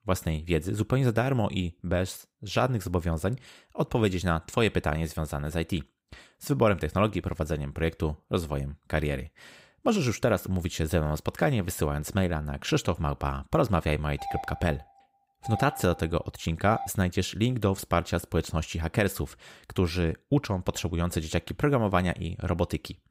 własnej wiedzy zupełnie za darmo i bez żadnych zobowiązań odpowiedzieć na Twoje pytanie związane z IT. Z wyborem technologii, prowadzeniem projektu, rozwojem kariery. Możesz już teraz umówić się ze mną o spotkanie wysyłając maila na krzyżtofmałpa.porozmawiajmoit.pl W notatce do tego odcinka znajdziesz link do wsparcia społeczności hakersów, którzy uczą potrzebujące dzieciaki programowania i robotyki.